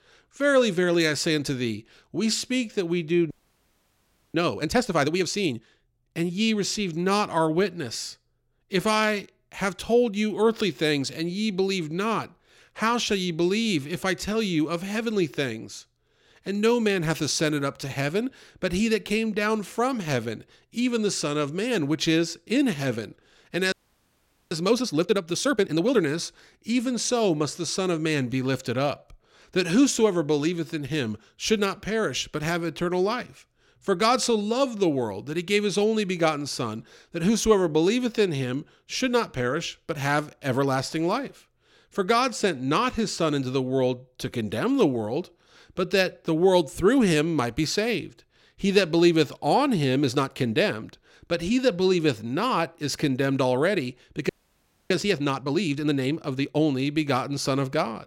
Verily, verily, I say unto thee, we speak that we do know, and testify that we have seen, and ye received not our witness. If I have told you earthly things, and ye believe not, how shall ye believe if I tell you of heavenly things? And no man hath ascended up to heaven, but he that came down from heaven, even the Son of Man, which is in heaven. And as Moses lifted up the serpent in the wilderness, even so must the Son of Man be lifted up, that whosoever believeth in him should not perish, but have eternal life. For God so loved the world that he gave his only begotten Son, that whosoever believeth in him should not perish, but have everlasting life. For God sent not his Son into the world to condemn the world. But that the world through him might be saved. He that believeth on him is not condemned, but he that believeth not is condemned already, because he hath not believed in the name of the only begotten Son of